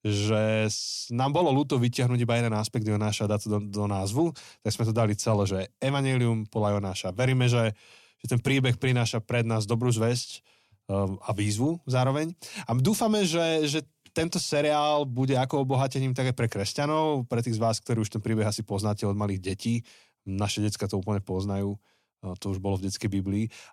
že s, nám bolo ľúto vytiahnuť iba jeden aspekt Jonáša, dať to do, do názvu, tak sme to dali celé, že Evangelium, pola Jonáša. Veríme, že, že ten príbeh prináša pred nás dobrú zväzť um, a výzvu zároveň. A dúfame, že, že tento seriál bude ako obohatením také pre kresťanov, pre tých z vás, ktorí už ten príbeh asi poznáte od malých detí. Naše detská to úplne poznajú to už bolo v detskej Biblii.